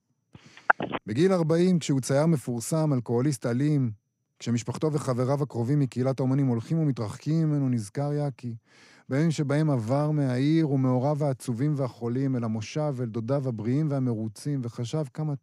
בגיל 40, כשהוא צייר מפורסם, אלכוהוליסט אלים, כשמשפחתו וחבריו הקרובים מקהילת האומנים הולכים ומתרחקים ממנו נזכר יעקי. בימים שבהם עבר מהעיר ומאוריו העצובים והחולים אל המושב אל דודיו הבריאים והמרוצים, וחשב כמה